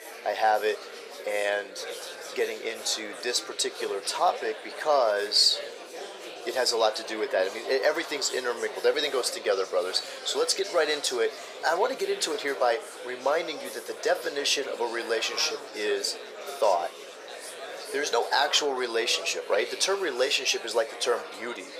I have it, and getting into this particular topic because it has a lot to do with that. I mean, everything's intermingled, everything goes together, brothers. So let's get right into it. I want to get into it here by reminding you that the definition of a relationship is thought. There's no actual relationship, right? The term relationship is like the term beauty.